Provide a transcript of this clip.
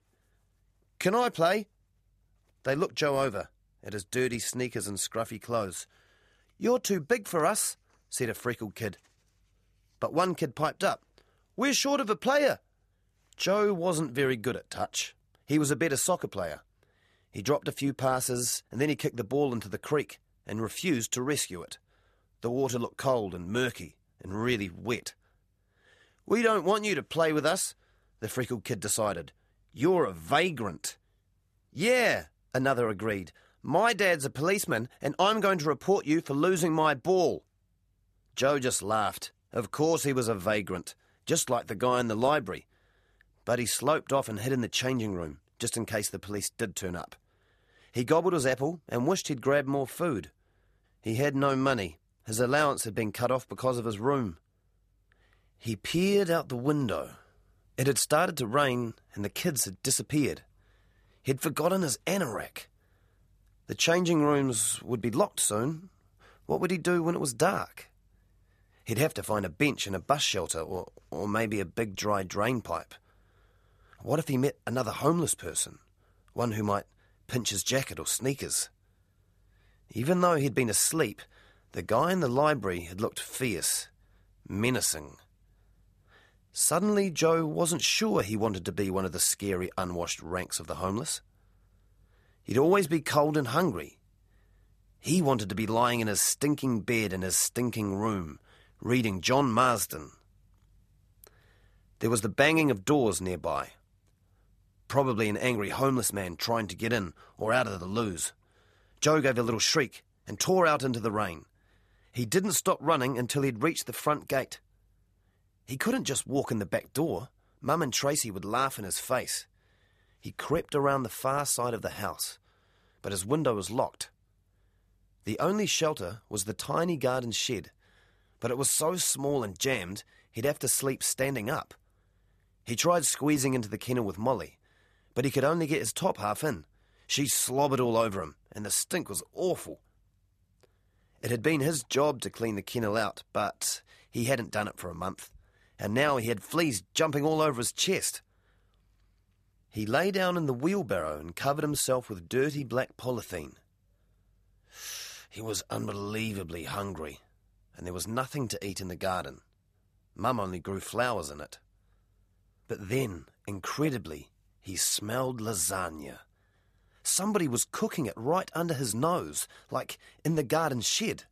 Can I play? They looked Joe over at his dirty sneakers and scruffy clothes. You're too big for us, said a freckled kid. But one kid piped up, We're short of a player. Joe wasn't very good at touch. He was a better soccer player. He dropped a few passes and then he kicked the ball into the creek. And refused to rescue it. The water looked cold and murky and really wet. We don't want you to play with us. The freckled kid decided. You're a vagrant. Yeah, another agreed. My dad's a policeman, and I'm going to report you for losing my ball. Joe just laughed. Of course he was a vagrant, just like the guy in the library. But he sloped off and hid in the changing room, just in case the police did turn up. He gobbled his apple and wished he'd grabbed more food. He had no money. His allowance had been cut off because of his room. He peered out the window. It had started to rain and the kids had disappeared. He'd forgotten his anorak. The changing rooms would be locked soon. What would he do when it was dark? He'd have to find a bench in a bus shelter or, or maybe a big dry drain pipe. What if he met another homeless person, one who might pinch his jacket or sneakers? Even though he'd been asleep, the guy in the library had looked fierce, menacing. Suddenly Joe wasn't sure he wanted to be one of the scary, unwashed ranks of the homeless. He'd always be cold and hungry. He wanted to be lying in his stinking bed in his stinking room, reading John Marsden. There was the banging of doors nearby. Probably an angry homeless man trying to get in or out of the loose. Joe gave a little shriek and tore out into the rain. He didn't stop running until he'd reached the front gate. He couldn't just walk in the back door, Mum and Tracy would laugh in his face. He crept around the far side of the house, but his window was locked. The only shelter was the tiny garden shed, but it was so small and jammed he'd have to sleep standing up. He tried squeezing into the kennel with Molly, but he could only get his top half in. She slobbered all over him, and the stink was awful. It had been his job to clean the kennel out, but he hadn't done it for a month, and now he had fleas jumping all over his chest. He lay down in the wheelbarrow and covered himself with dirty black polythene. He was unbelievably hungry, and there was nothing to eat in the garden. Mum only grew flowers in it. But then, incredibly, he smelled lasagna. Somebody was cooking it right under his nose, like in the garden shed.